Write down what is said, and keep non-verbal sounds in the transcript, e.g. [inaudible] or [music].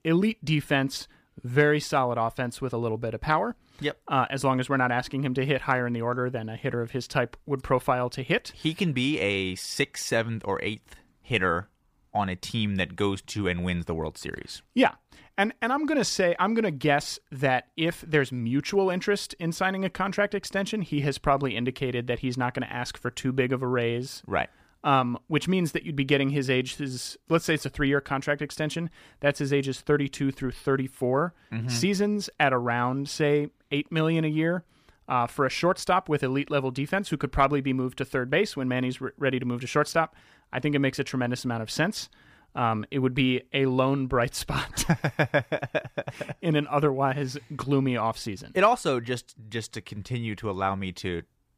elite defense. Very solid offense with a little bit of power. Yep. Uh, as long as we're not asking him to hit higher in the order than a hitter of his type would profile to hit, he can be a sixth, seventh, or eighth hitter on a team that goes to and wins the World Series. Yeah, and and I'm going to say I'm going to guess that if there's mutual interest in signing a contract extension, he has probably indicated that he's not going to ask for too big of a raise. Right. Um, which means that you'd be getting his age, his, let's say it's a three- year contract extension. That's his ages 32 through 34 mm-hmm. seasons at around, say 8 million a year uh, for a shortstop with elite level defense who could probably be moved to third base when Manny's r- ready to move to shortstop. I think it makes a tremendous amount of sense. Um, it would be a lone bright spot [laughs] [laughs] in an otherwise gloomy offseason. It also just just to continue to allow me to